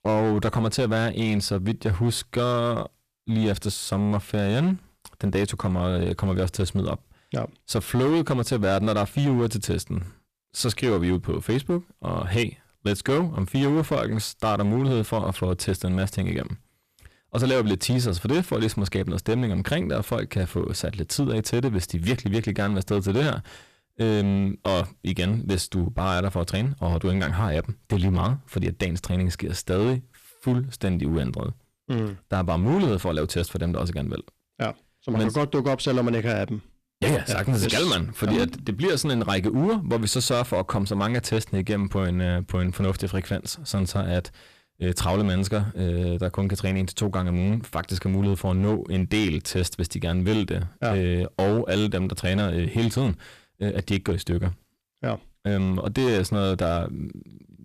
og der kommer til at være en, så vidt jeg husker lige efter sommerferien den dato kommer, kommer vi også til at smide op Ja. Så flowet kommer til at være, at når der er fire uger til testen, så skriver vi ud på Facebook og hey, let's go, om fire uger, folkens, der der mulighed for at få testet en masse ting igennem. Og så laver vi lidt teasers for det, for ligesom at skabe noget stemning omkring det, og folk kan få sat lidt tid af til det, hvis de virkelig, virkelig gerne vil være sted til det her. Øhm, og igen, hvis du bare er der for at træne, og du ikke engang har appen, det er lige meget, fordi at dagens træning sker stadig fuldstændig uændret. Mm. Der er bare mulighed for at lave test for dem, der også gerne vil. Ja, så man Men, kan godt dukke op, selvom man ikke har appen. Ja, ja, sagtens synes, skal man. Fordi at det bliver sådan en række uger, hvor vi så sørger for at komme så mange af testene igennem på en, på en fornuftig frekvens, sådan så at øh, travle mennesker, øh, der kun kan træne en til to gange om ugen, faktisk har mulighed for at nå en del test, hvis de gerne vil det. Ja. Øh, og alle dem, der træner øh, hele tiden, øh, at de ikke går i stykker. Ja. Øhm, og det er sådan noget, der